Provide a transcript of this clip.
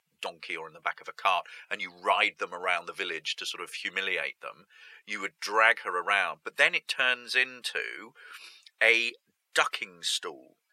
donkey or in the back of a cart and you ride them around the village to sort of humiliate them. You would drag her around, but then it turns into a ducking stool.